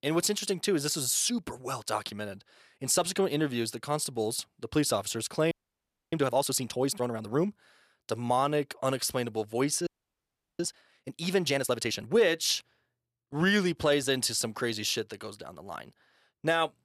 And what's interesting too is this was super well documented. In subsequent interviews, the constables, the police officers, claimed to have also seen toys thrown around the room, demonic, unexplainable voices, and even Janet's levitation, which really plays into some crazy shit that goes down the line. Now,